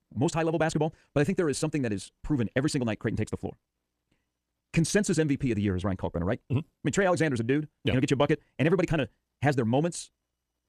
most high level basketball but i think there is something that is proven every single night creighton takes the floor Consensus MVP of the year is Ryan Kalkbrenner, right? Mm-hmm. I mean, Trey Alexander is a dude, yeah. and he'll get you a bucket. And everybody kind of has their moments,